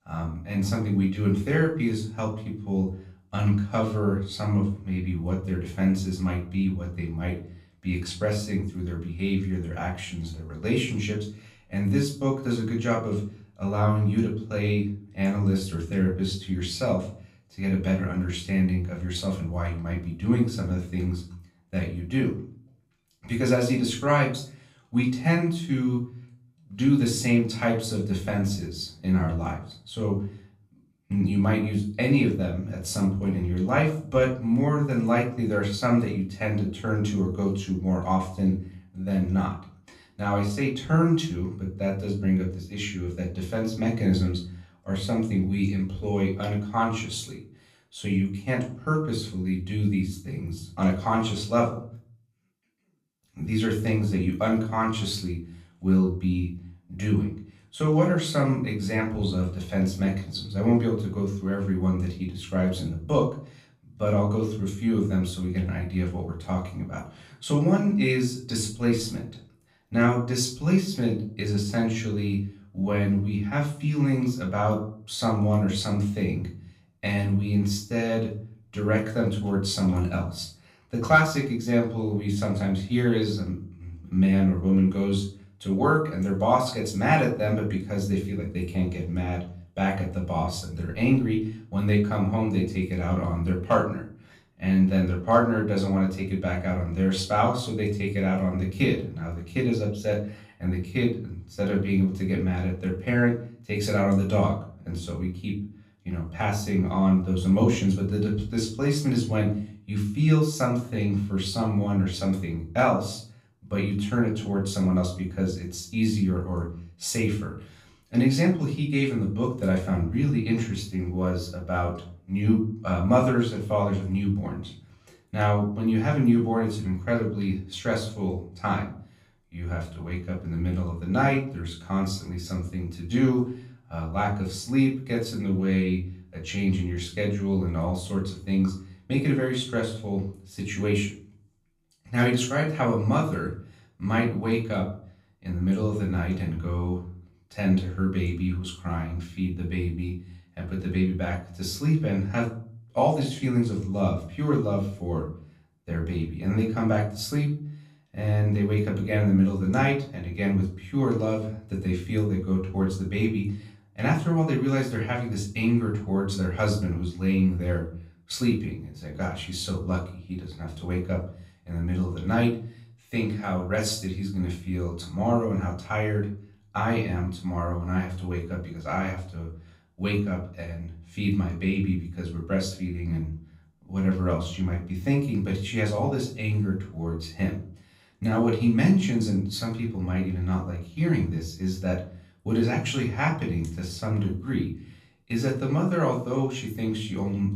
Um, and something we do in therapy is help people uncover some of maybe what their defenses might be, what they might be expressing through their behavior, their actions, their relationships. And this book does a good job of allowing you to play analyst or therapist to yourself to get a better understanding of yourself and why you might be doing some of the things. That you do. Because as he describes, we tend to do the same types of defenses in our lives. So you might use any of them at some point in your life, but more than likely, there are some that you tend to turn to or go to more often than not. Now, I say turn to, but that does bring up this issue of that defense mechanisms are something we employ unconsciously. So, you can't purposefully do these things on a conscious level. These are things that you unconsciously will be doing. So, what are some examples of defense mechanisms? I won't be able to go through every one that he describes in the book, but I'll go through a few of them so we get an idea of what we're talking about. So, one is displacement. Now, displacement is essentially when we have feelings about someone or something. And we instead direct them towards someone else. The classic example we sometimes hear is a man or woman goes to work and their boss gets mad at them, but because they feel like they can't get mad back at the boss and they're angry, when they come home, they take it out on their partner. And then their partner doesn't want to take it back out on their spouse, so they take it out on the kid. And now the kid is upset, and the kid, instead of being able to get mad at their parent, takes it out on the dog. And so we keep you know passing on those emotions but the dip- displacement is when you feel something for someone or something else but you turn it towards someone else because it's easier or safer an example he gave in the book that i found really interesting was about new uh, mothers and fathers of newborns now when you have a newborn it's an incredibly stressful time you have to wake up in the middle of the night there's constantly something to do uh, lack of sleep gets in the way, a change in your schedule and all sorts of things make it a very stressful situation. Now, he described how a mother might wake up in the middle of the night and go tend to her baby who's crying, feed the baby, and put the baby back to sleep and have all these feelings of love, pure love for their baby. And they come back to sleep and they wake up again in the middle of the night and again with pure love that they feel they go towards the baby. And after a while, they realize they're having this anger towards their husband who's laying there sleeping and saying, Gosh, he's so lucky. He doesn't have to wake up in the middle of the night, think how rested he's going to feel tomorrow and how tired I am tomorrow and I have to wake up because I have to wake up and feed my baby because we're breastfeeding and whatever else you might be thinking. But she has all this anger towards him. Now, what he mentions, and some people might even not like hearing this, is that. What is actually happening to some degree is that the mother, although she thinks she